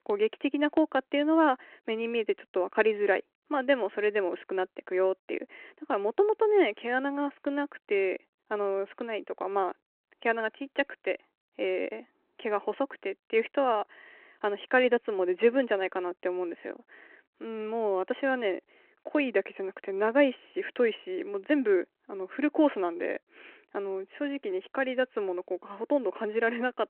こう劇的な効果っていうのは目に見えてちょっと分かりづらい、まあ、でもそれでも薄くなっていくよっていうだからもともと毛穴が少なくてあの少ないとか、まあ、毛穴が小っちゃくて、えー、毛が細くてっていう人はあの、光脱毛もで十分じゃないかなって思うんですよ。うん、もう私はね、濃いだけじゃなくて、長いし、太いし、もう全部、あの、フルコースなんで、あの、正直に光脱毛のものがほとんど感じられなか